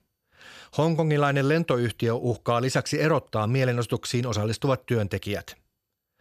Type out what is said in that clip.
Hongkongilainen lentoyhtiö uhkaa lisäksi erottaa mielenosoituksiin osallistuvat työntekijät.